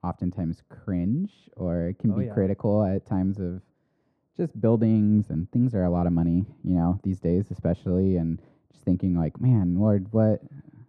oftentimes cringe or can oh, be yeah. critical at times of just buildings and things are a lot of money you know these days especially and just thinking like man Lord what